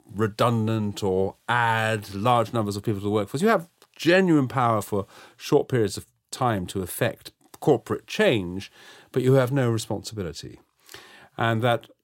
redundant or add large numbers of people to the workforce, you have genuine power for short periods of time to affect corporate change, but you have no responsibility and that